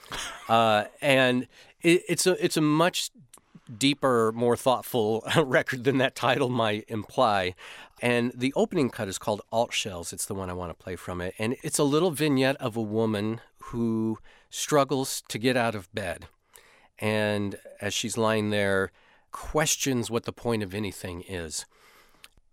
uh, and it, it's a it's a much Deeper, more thoughtful record than that title might imply. And the opening cut is called Alt Shells. It's the one I want to play from it. And it's a little vignette of a woman who struggles to get out of bed. And as she's lying there, questions what the point of anything is.